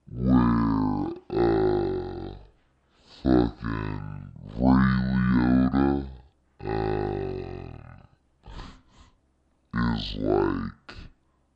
where uh fucking Ray Liotta um, is like